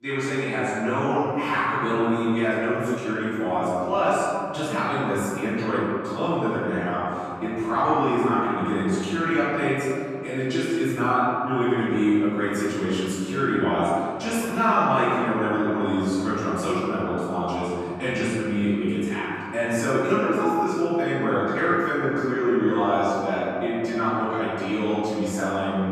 they were saying it has known hackability it has known security flaws plus just having this android clone that they're gonna have it probably is not gonna be getting security updates and it just is not really going to be a great situation security wise. Just not unlike you know whenever that one of these pro Trump social networks launches and just immediately gets hacked. And so you know there was also this whole thing where Eric Finman clearly realized that it did not look ideal to be selling